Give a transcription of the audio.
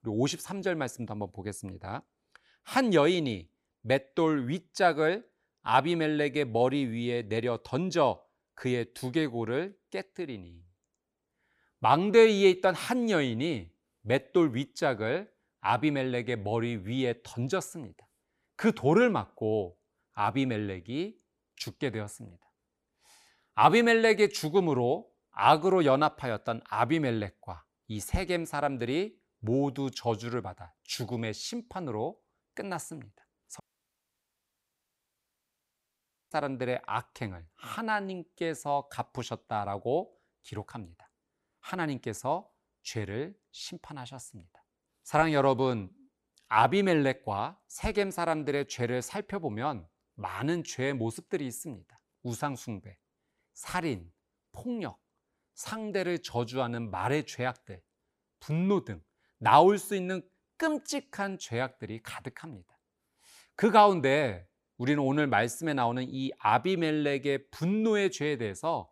53절 말씀도 한번 보겠습니다. 한 여인이 맷돌 윗짝을 아비멜렉의 머리 위에 내려 던져 그의 두개골을 깨뜨리니 망대 위에 있던 한 여인이 맷돌 윗짝을 아비멜렉의 머리 위에 던졌습니다. 그 돌을 맞고 아비멜렉이 죽게 되었습니다. 아비멜렉의 죽음으로 악으로 연합하였던 아비멜렉과 이 세겜 사람들이 모두 저주를 받아 죽음의 심판으로 끝났습니다. 성경은 사람들의 악행을 하나님께서 갚으셨다라고 기록합니다. 하나님께서 죄를 심판하셨습니다. 사랑 여러분, 아비멜렉과 세겜 사람들의 죄를 살펴보면 많은 죄의 모습들이 있습니다. 우상숭배, 살인, 폭력, 상대를 저주하는 말의 죄악들, 분노 등 나올 수 있는 끔찍한 죄악들이 가득합니다. 그 가운데 우리는 오늘 말씀에 나오는 이 아비멜렉의 분노의 죄에 대해서